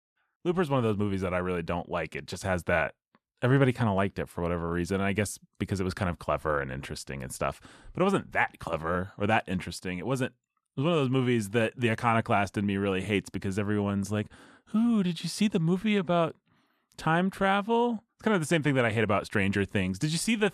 Looper is one of those movies that I really don't like. It just has that. Everybody kind of liked it for whatever reason. And I guess because it was kind of clever and interesting and stuff. But it wasn't that clever or that interesting. It wasn't. It was one of those movies that the iconoclast in me really hates because everyone's like, ooh, did you see the movie about time travel? It's kind of the same thing that I hate about Stranger Things. Did you see the